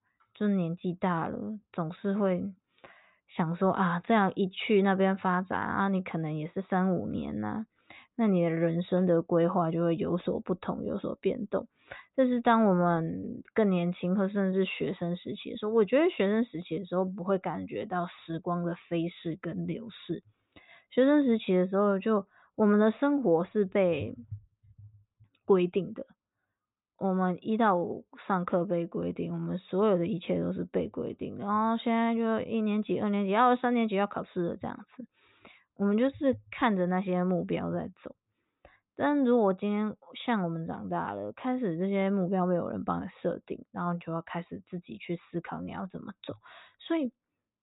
，就是年纪大了，总是会。”想说啊，这样一去那边发展啊，你可能也是三五年呐、啊，那你的人生的规划就会有所不同，有所变动。这是当我们更年轻和甚至学生时期的时候，我觉得学生时期的时候不会感觉到时光的飞逝跟流逝。学生时期的时候就，就我们的生活是被规定的。我们一到五上课被规定，我们所有的一切都是被规定的。然后现在就一年级、二年级要、哦、三年级要考试的这样子，我们就是看着那些目标在走。但如果今天像我们长大了，开始这些目标没有人帮你设定，然后你就要开始自己去思考你要怎么走。所以